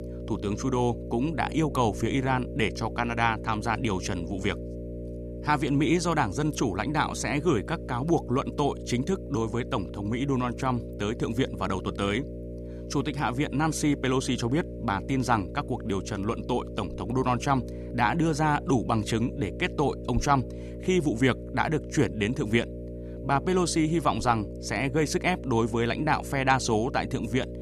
Thủ tướng Trudeau cũng đã yêu cầu phía Iran để cho Canada tham gia điều trần vụ việc. Hạ viện Mỹ do Đảng Dân Chủ lãnh đạo sẽ gửi các cáo buộc luận tội chính thức đối với Tổng thống Mỹ Donald Trump tới Thượng viện vào đầu tuần tới. Chủ tịch Hạ viện Nancy Pelosi cho biết bà tin rằng các cuộc điều trần luận tội Tổng thống Donald Trump đã đưa ra đủ bằng chứng để kết tội ông Trump khi vụ việc đã được chuyển đến Thượng viện. Bà Pelosi hy vọng rằng sẽ gây sức ép đối với lãnh đạo phe đa số tại Thượng viện